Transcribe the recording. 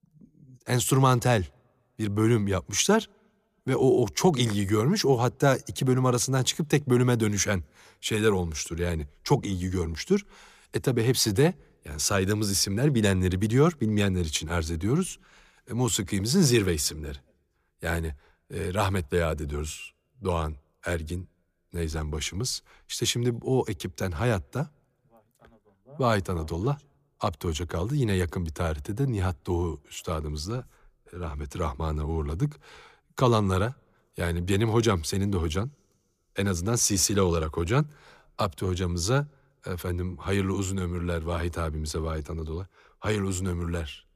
enstrümantal bir bölüm yapmışlar ve o, o, çok ilgi görmüş. O hatta iki bölüm arasından çıkıp tek bölüme dönüşen şeyler olmuştur yani. Çok ilgi görmüştür. E tabi hepsi de yani saydığımız isimler bilenleri biliyor. Bilmeyenler için arz ediyoruz. E, zirve isimleri. Yani e, rahmetle yad ediyoruz Doğan, Ergin, Neyzen başımız. İşte şimdi o ekipten hayatta Vahit Anadolu'la Abt Hoca kaldı. Yine yakın bir tarihte de Nihat Doğu üstadımızla e, rahmeti rahmana uğurladık kalanlara yani benim hocam senin de hocan en azından silsile olarak hocan Abdi hocamıza efendim hayırlı uzun ömürler Vahit abimize Vahit Anadolu hayırlı uzun ömürler